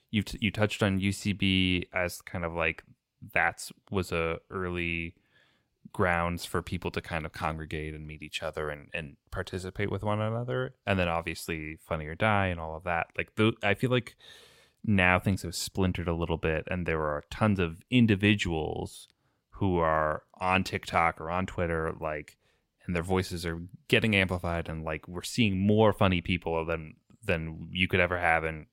you t- you touched on UCB as kind of like that was a early grounds for people to kind of congregate and meet each other and, and participate with one another and then obviously funny or die and all of that like the, I feel like now things have splintered a little bit and there are tons of individuals who are on TikTok or on Twitter like and their voices are getting amplified and like we're seeing more funny people than than you could ever have in